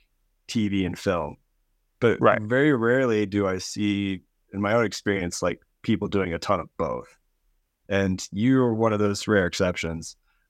TV and film. But right. very rarely do I see, in my own experience, like people doing a ton of both. And you are one of those rare exceptions